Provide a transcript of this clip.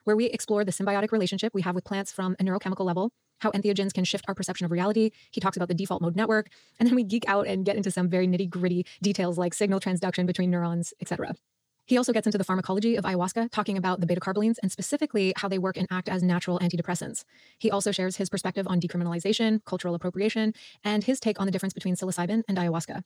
where we explore the symbiotic relationship we have with plants from a neurochemical level, how entheogens can shift our perception of reality. He talks about the default mode network. And then we geek out and get into some very nitty-gritty details like signal transduction between neurons, etc. He also gets into the pharmacology of ayahuasca, talking about the beta-carbolines and specifically how they work and act as natural antidepressants. He also shares his perspective on decriminalization, cultural appropriation, and his take on the difference between psilocybin and ayahuasca.